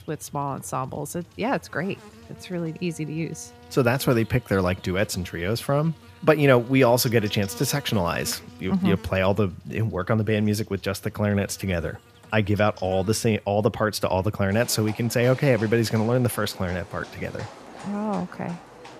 with small ensembles it, yeah it's great it's really easy to use so that's where they pick their like duets and trios from but you know we also get a chance to sectionalize you mm-hmm. you know, play all the and work on the band music with just the clarinets together i give out all the same all the parts to all the clarinets so we can say okay everybody's going to learn the first clarinet part together oh okay